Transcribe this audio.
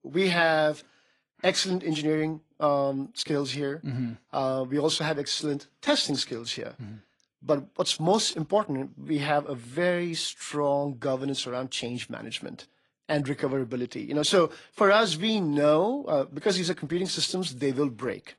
we have excellent engineering um, skills here mm-hmm. uh, we also have excellent testing skills here mm-hmm. But what's most important, we have a very strong governance around change management and recoverability. You know, So, for us, we know uh, because these are computing systems, they will break.